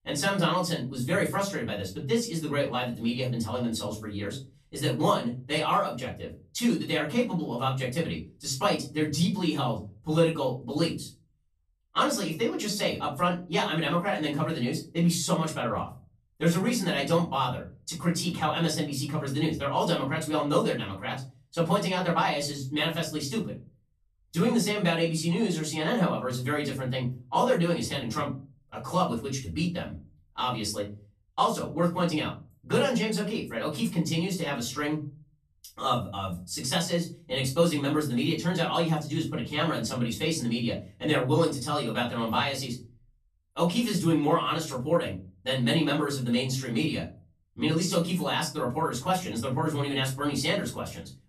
And Sam Donaldson was very frustrated by this, but this is the great lie that the media have been telling themselves for years is that one, they are objective. Two, that they are capable of objectivity, despite their deeply held political beliefs. Honestly, if they would just say up front, yeah, I'm a Democrat, and then cover the news, they'd be so much better off. There's a reason that I don't bother to critique how MSNBC covers the news. They're all Democrats. We all know they're Democrats. So, pointing out their bias is manifestly stupid. Doing the same about ABC News or CNN, however, is a very different thing. All they're doing is handing Trump a club with which to beat them, obviously. Also, worth pointing out, good on James O'Keefe, right? O'Keefe continues to have a string of, of successes in exposing members of the media. It turns out all you have to do is put a camera in somebody's face in the media, and they're willing to tell you about their own biases. O'Keefe is doing more honest reporting. And many members of the mainstream media. I mean, at least O'Keefe will ask the reporters questions. The reporters won't even ask Bernie Sanders questions.